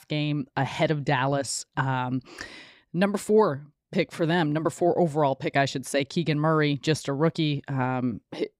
game ahead of Dallas. Um, number four pick for them, number four overall pick, I should say, Keegan Murray, just a rookie, um,